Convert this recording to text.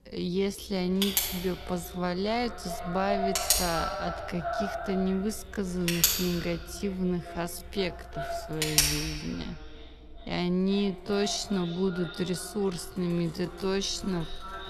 если они тебе позволяют избавиться от каких-то невысказанных негативных аспектов в своей жизни. И они точно будут ресурсными, и ты точно